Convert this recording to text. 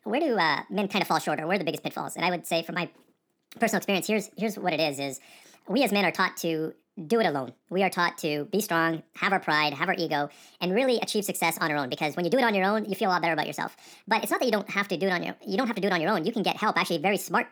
where do uh, men kind of fall short or where are the biggest pitfalls and i would say from my personal experience here's here's what it is is we as men are taught to do it alone we are taught to be strong, have our pride, have our ego and really achieve success on our own because when you do it on your own you feel a lot better about yourself. But it's not that you don't have to do it on your you don't have to do it on your own. You can get help actually very smart